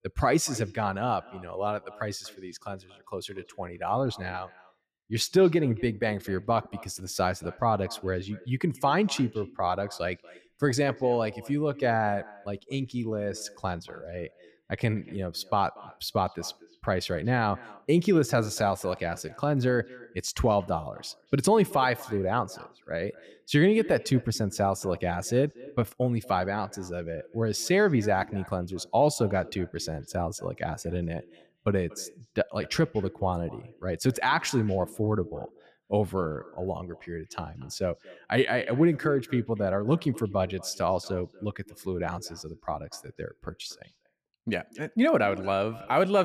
the prices have gone up you know a lot of the prices for these cleansers are closer to $20 now you're still getting a big bang for your buck because of the size of the products whereas you, you can find cheaper products like for example like if you look at like inky list cleanser right i can you know spot spot this price right now inky list has a salicylic acid cleanser it's $12 but it's only five fluid ounces right so you're gonna get that 2% salicylic acid but only five ounces of it whereas cerave's acne cleansers also got 2% salicylic acid in it but it's de- like triple the quantity, right? So it's actually more affordable over a longer period of time. And so, I, I would encourage people that are looking for budgets to also look at the fluid ounces of the products that they're purchasing. Yeah, you know what? I would love, I would